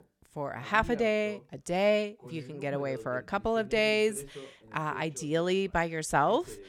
for a half a day, a day, if you can get away for a couple of days, uh, ideally by yourself,